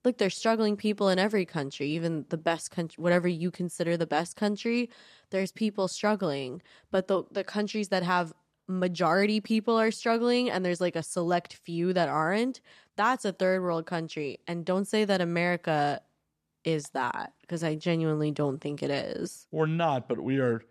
Look, like there's struggling people in every country, even the best country, whatever you consider the best country. There's people struggling. But the, the countries that have majority people are struggling, and there's like a select few that aren't. That's a third world country. And don't say that America is that, because I genuinely don't think it is. We're not, but we are